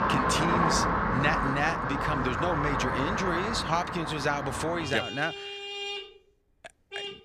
can teams net net become there's no major injuries Hopkins was out before he's yep. out now